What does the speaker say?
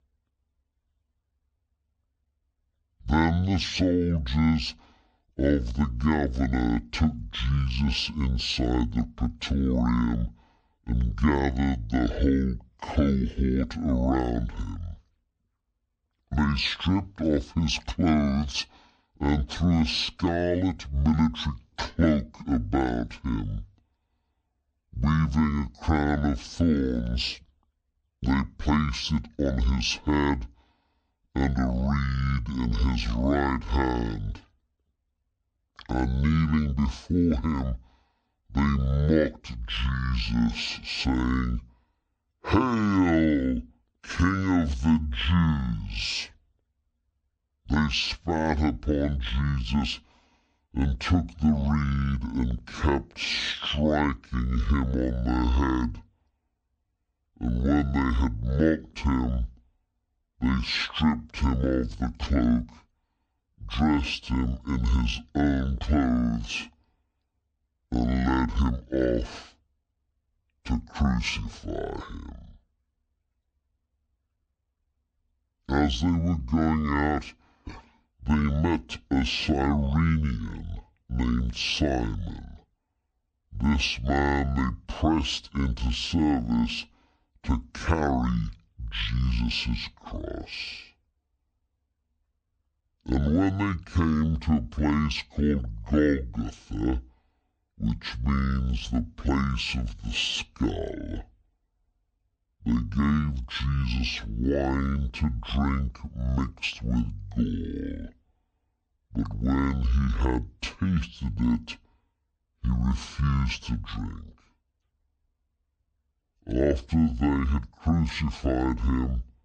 Then the soldiers of the governor took Jesus inside the praetorium. And gathered the whole cohort around him. They stripped off his clothes and threw a scarlet military cloak about him. Weaving a crown of thorns, they placed it on his head and a reed in his right hand. And kneeling before him, they mocked Jesus, saying, Hail, King of the Jews! They spat upon Jesus and took the reed and kept striking him on the head. And when they had mocked him, they stripped him of the cloak, dressed him in his own clothes, and led him off to crucify him. As they were going out, they met a Cyrenian named Simon. This man they pressed into service to carry Jesus' cross. And when they came to a place called Golgotha, which means the place of the skull, they gave Jesus wine to drink mixed with gall. But when he had tasted it, he refused to drink. After they had crucified him,